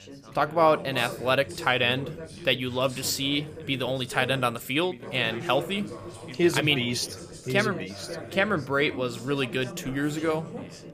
talk about an athletic tight end that you love to see be the only tight end on the field and healthy. He's I a mean, beast. He's Cameron, a beast. Cameron Brate was really good two years ago.